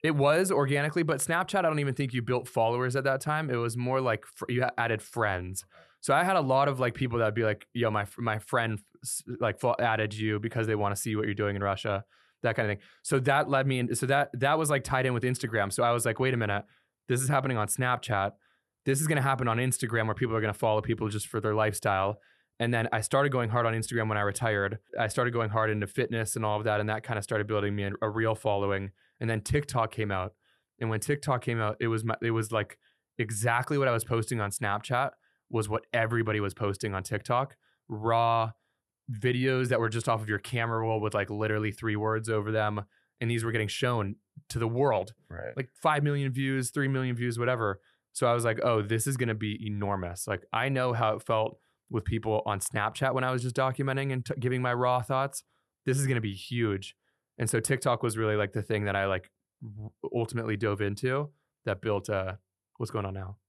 It was organically, but Snapchat. I don't even think you built followers at that time. It was more like you added friends. So I had a lot of like people that would be like, "Yo, my my friend like added you because they want to see what you're doing in Russia." That kind of thing. So that led me. In, so that that was like tied in with Instagram. So I was like, wait a minute, this is happening on Snapchat. This is going to happen on Instagram, where people are going to follow people just for their lifestyle. And then I started going hard on Instagram when I retired. I started going hard into fitness and all of that, and that kind of started building me a real following. And then TikTok came out. And when TikTok came out, it was my, it was like exactly what I was posting on Snapchat was what everybody was posting on TikTok. Raw videos that were just off of your camera roll with like literally three words over them and these were getting shown to the world. Right. Like 5 million views, 3 million views, whatever. So I was like, "Oh, this is going to be enormous." Like I know how it felt with people on Snapchat when I was just documenting and t- giving my raw thoughts. This is going to be huge. And so TikTok was really like the thing that I like w- ultimately dove into that built a what's going on now